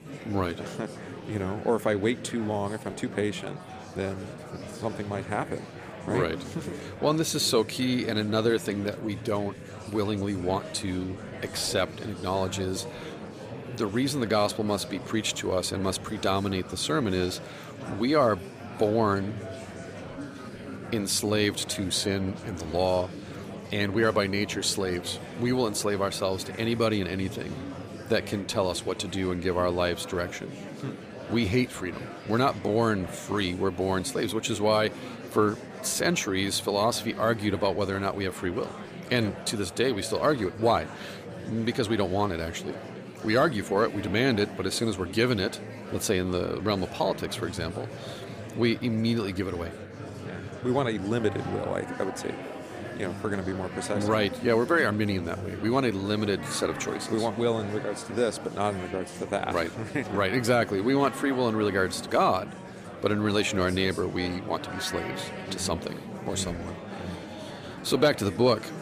Right. you know, or if I wait too long, if I'm too patient, then you know, something might happen. Right. right. well, and this is so key. And another thing that we don't willingly want to accept and acknowledge is the reason the gospel must be preached to us and must predominate the sermon is we are born enslaved to sin and the law. And we are by nature slaves. We will enslave ourselves to anybody and anything that can tell us what to do and give our lives direction. Hmm. We hate freedom. We're not born free. We're born slaves, which is why for centuries, philosophy argued about whether or not we have free will. And yeah. to this day, we still argue it. Why? Because we don't want it, actually. We argue for it. We demand it. But as soon as we're given it, let's say in the realm of politics, for example, we immediately give it away. Yeah. We want a limited will, I, th- I would say, you know, if we're going to be more precise. Right. Which, yeah. We're very Arminian that way. We want a limited set of choices. We want will in regards to this, but not in regards to that. Right. right. right, exactly. We want free will in regards to God, but in relation to our neighbor, we want to be slaves mm-hmm. to something or mm-hmm. someone. Mm-hmm. So back to the book.